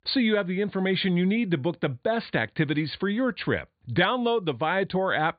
so you have the information you need to book the best activities for your trip. Download the Viator app